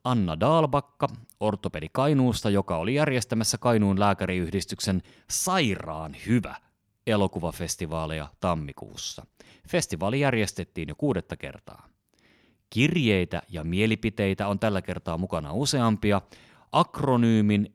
Anna Daalbakka, ortopedi Kainuusta, joka oli järjestämässä Kainuun lääkäriyhdistyksen sairaan hyvä elokuvafestivaaleja tammikuussa. Festivaali järjestettiin jo kuudetta kertaa. Kirjeitä ja mielipiteitä on tällä kertaa mukana useampia, akronyymin